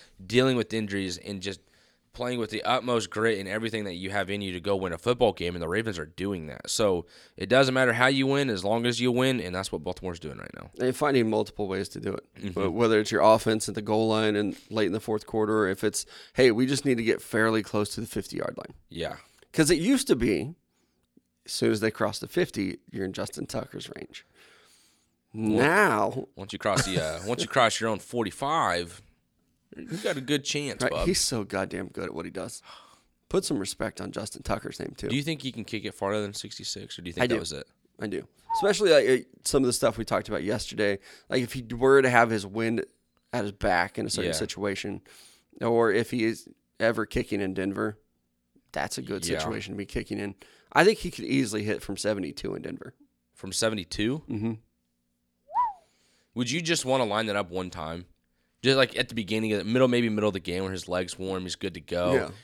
dealing with injuries and just. Playing with the utmost grit and everything that you have in you to go win a football game, and the Ravens are doing that. So it doesn't matter how you win, as long as you win, and that's what Baltimore's doing right now. They're finding multiple ways to do it. Mm-hmm. whether it's your offense at the goal line and late in the fourth quarter, or if it's, hey, we just need to get fairly close to the fifty yard line. Yeah. Cause it used to be as soon as they crossed the fifty, you're in Justin Tucker's range. Once, now once you cross the uh once you cross your own forty five you got a good chance, Right. Bub. He's so goddamn good at what he does. Put some respect on Justin Tucker's name too. Do you think he can kick it farther than sixty six, or do you think I that do. was it? I do. Especially like some of the stuff we talked about yesterday. Like if he were to have his wind at his back in a certain yeah. situation, or if he is ever kicking in Denver, that's a good yeah. situation to be kicking in. I think he could easily hit from seventy two in Denver. From seventy two, mm-hmm. would you just want to line that up one time? Just like at the beginning of the middle, maybe middle of the game, where his leg's warm, he's good to go.